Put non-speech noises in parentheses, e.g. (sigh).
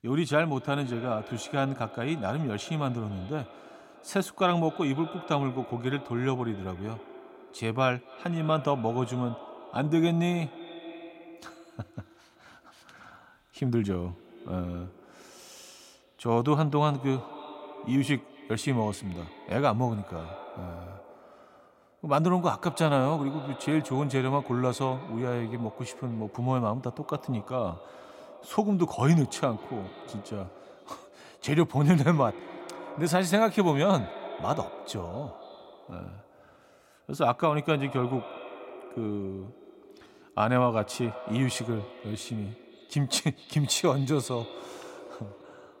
요리 잘 못하는 제가 2 시간 가까이 나름 열심히 만들었는데, 세 숟가락 먹고 이불 꾹 다물고 고개를 돌려버리더라고요. 제발 한 입만 더 먹어주면 안 되겠니? (laughs) 힘들죠. 에. 저도 한동안 그 이유식 열심히 먹었습니다. 애가 안 먹으니까 만들어온 거 아깝잖아요. 그리고 제일 좋은 재료만 골라서 우리 아이에게 먹고 싶은 뭐 부모의 마음 은다 똑같으니까 소금도 거의 넣지 않고 진짜 (laughs) 재료 본연의 맛. 근데 사실 생각해 보면 맛 없죠. 그래서 아까보니까 이제 결국 그 아내와 같이 이유식을 열심히 김치 김치 얹어서